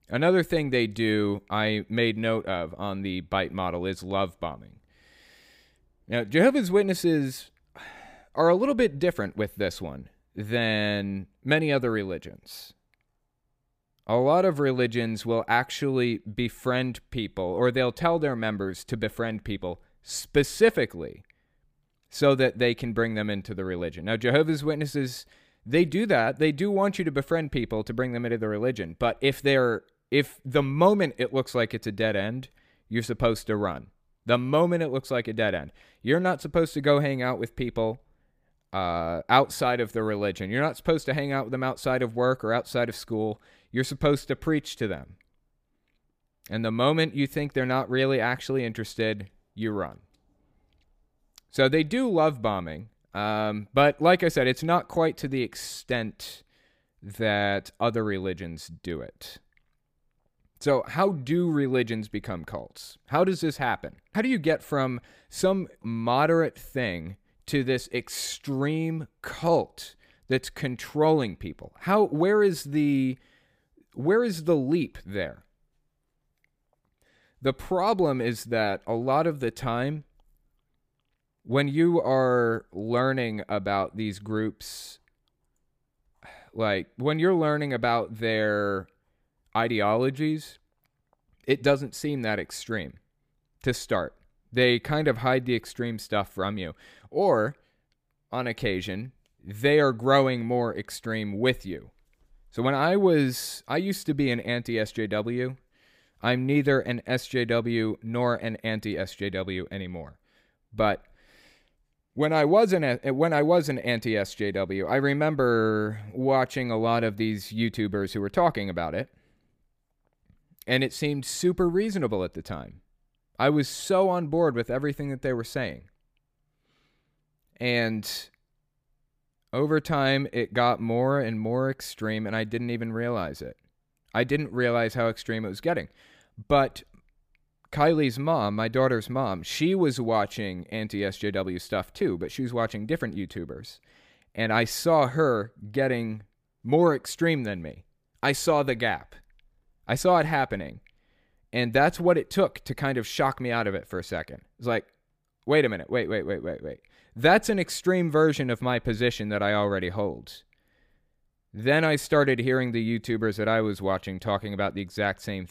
Another thing they do, I made note of on the bite model, is love bombing. Now, Jehovah's Witnesses are a little bit different with this one than many other religions. A lot of religions will actually befriend people, or they'll tell their members to befriend people specifically so that they can bring them into the religion. Now, Jehovah's Witnesses, they do that. They do want you to befriend people to bring them into the religion. But if they're if the moment it looks like it's a dead end, you're supposed to run. The moment it looks like a dead end. You're not supposed to go hang out with people uh, outside of the religion. You're not supposed to hang out with them outside of work or outside of school. You're supposed to preach to them. And the moment you think they're not really actually interested, you run. So they do love bombing. Um, but like I said, it's not quite to the extent that other religions do it. So how do religions become cults? How does this happen? How do you get from some moderate thing to this extreme cult that's controlling people? How where is the where is the leap there? The problem is that a lot of the time when you are learning about these groups like when you're learning about their ideologies it doesn't seem that extreme to start they kind of hide the extreme stuff from you or on occasion they are growing more extreme with you so when i was i used to be an anti sjw i'm neither an sjw nor an anti sjw anymore but when i was an, when i was an anti sjw i remember watching a lot of these youtubers who were talking about it and it seemed super reasonable at the time. I was so on board with everything that they were saying. And over time, it got more and more extreme, and I didn't even realize it. I didn't realize how extreme it was getting. But Kylie's mom, my daughter's mom, she was watching anti SJW stuff too, but she was watching different YouTubers. And I saw her getting more extreme than me, I saw the gap. I saw it happening, and that's what it took to kind of shock me out of it for a second. It's like, wait a minute, wait, wait, wait, wait, wait. That's an extreme version of my position that I already hold. Then I started hearing the YouTubers that I was watching talking about the exact same